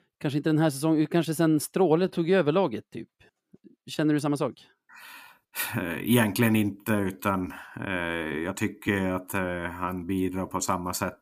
Kanske inte den här säsongen, kanske sen strålet tog överlaget. typ. Känner du samma sak? Egentligen inte. utan eh, Jag tycker att eh, han bidrar på samma